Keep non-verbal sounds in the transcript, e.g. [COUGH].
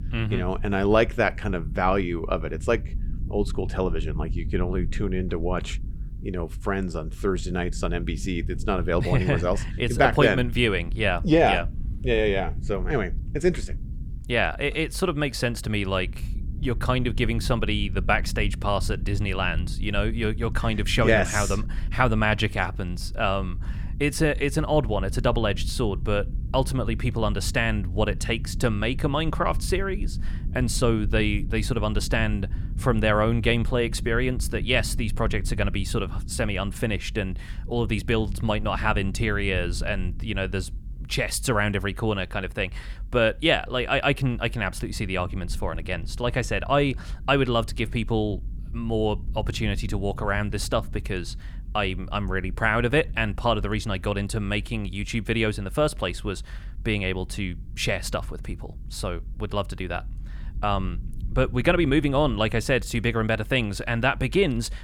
mm-hmm. you know and i like that kind of value of it it's like old school television like you can only tune in to watch you know friends on thursday nights on nbc it's not available anywhere else [LAUGHS] it's appointment then, viewing yeah. Yeah. yeah yeah yeah yeah so anyway it's interesting yeah, it, it sort of makes sense to me. Like you're kind of giving somebody the backstage pass at Disneyland. You know, you're, you're kind of showing yes. them how the how the magic happens. Um, it's a it's an odd one. It's a double edged sword, but ultimately people understand what it takes to make a Minecraft series, and so they they sort of understand from their own gameplay experience that yes, these projects are going to be sort of semi unfinished, and all of these builds might not have interiors, and you know, there's chests around every corner kind of thing but yeah like I, I can i can absolutely see the arguments for and against like i said i i would love to give people more opportunity to walk around this stuff because i'm i'm really proud of it and part of the reason i got into making youtube videos in the first place was being able to share stuff with people so would love to do that um, but we're going to be moving on like i said to bigger and better things and that begins